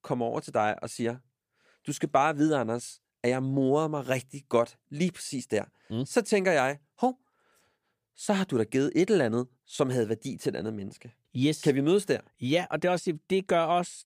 kommer over til dig og siger, du skal bare vide, Anders, at jeg morer mig rigtig godt lige præcis der. Mm. Så tænker jeg, så har du da givet et eller andet, som havde værdi til et andet menneske. Yes. Kan vi mødes der? Ja, og det, er også, det gør også,